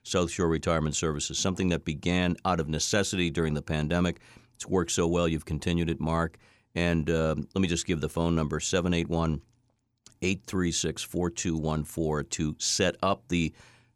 South Shore Retirement Services, something that began out of necessity during the pandemic. It's worked so well, you've continued it, Mark. And uh, let me just give the phone number, 781 836 4214, to set up the